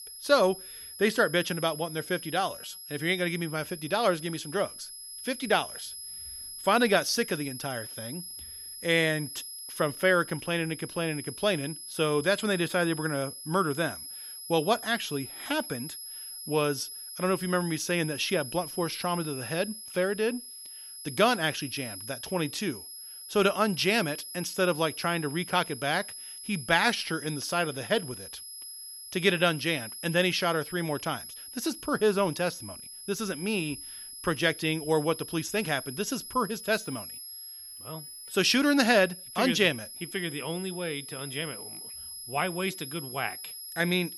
So they start bitching about wanting their fifty dollars. And if you ain't gonna give me my fifty dollars, give me some drugs. $50. finally got sick of the entire thing and from fair complaining and complaining and complaining so that's when they decided they were going to murder them well what actually happened was i don't know if you remember me saying that she had blunt force trauma to the head Farrah did the gun actually jammed that 22 so to unjam it instead of like trying to recock it back he bashed her in the side of the head with it to get it unjammed and then he shot her three more times this is per his own testimony this isn't me projecting or what the police think happened this is per his testimony well so shooter in the head he unjam the, it he figured the only way to unjam it why waste a good whack i mean